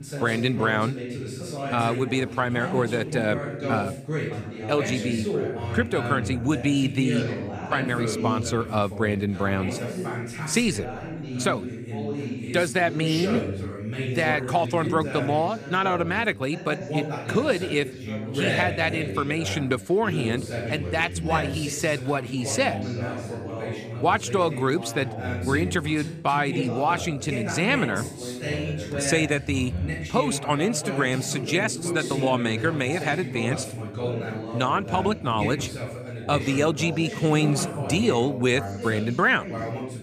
Brandon Brown uh, would be the primary, or that. Uh, uh LGB cryptocurrency would be the primary sponsor of Brandon Brown's season. So does that mean that Cawthorn broke the law? Not automatically, but it could if he had that information beforehand, and that's why he said what he said. Watchdog groups that were interviewed by the Washington Examiner say that the Post on Instagram suggests that the lawmaker may have had advanced non-public knowledge of the LGB coins deal with Brandon Brown.